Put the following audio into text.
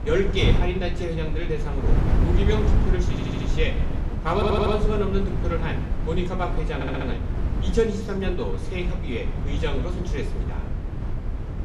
10개 한인 단체 회장들을 대상으로 무기명 투표를 실시해 과반수가 넘는 득표를 한 모니카 박 회장을 2023년도 새 협의회 의장으로 선출했습니다.